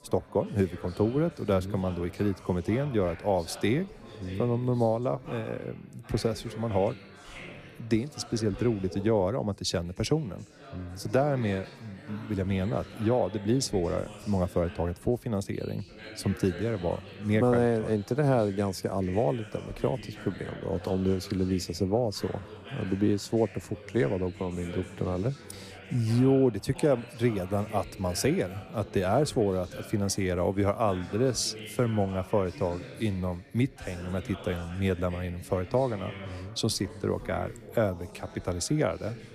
Stockholm, huvudkontoret, och där mm. ska man då i kreditkommittén göra ett avsteg mm. från de normala eh, processer som man har. Och det är inte speciellt roligt att göra om man inte känner personen. Mm. Så därmed vill jag mena att ja, det blir svårare för många företag att få finansiering som tidigare var mer Men skärta. är inte det här ett ganska allvarligt demokratiskt problem? Då? Att om det skulle visa sig vara så? Det blir svårt att fortleva då på de mindre orterna, eller? Jo, det tycker jag redan att man ser. Att Det är svårare att, att finansiera och vi har alldeles för många företag inom mitt häng, om jag tittar inom medlemmarna inom företagarna, mm. som sitter och är överkapitaliserade